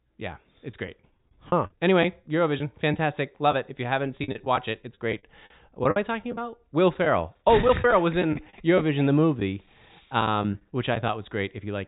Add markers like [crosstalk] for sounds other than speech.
Yeah, it's great, huh? Anyway, Eurovision, fantastic, love it. If you haven't seen it, watch it. It's great. What am I talking about? Will Ferrell. Oh, Will Ferrell [laughs] was in Eurovision the movie, um, which I thought was great. If you